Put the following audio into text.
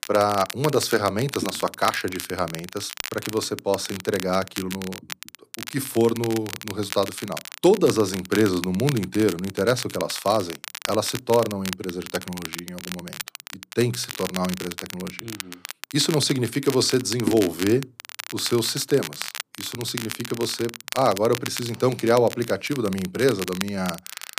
para uma das ferramentas na sua caixa de ferramentas para que você possa entregar aquilo no. O que for no, no resultado final. Todas as empresas no mundo inteiro, não interessa o que elas fazem, elas se tornam uma empresa de tecnologia em algum momento. E tem que se tornar uma empresa de tecnologia. Uhum. Isso não significa você desenvolver os seus sistemas. Isso não significa você. Ah, agora eu preciso então criar o aplicativo da minha empresa, da minha,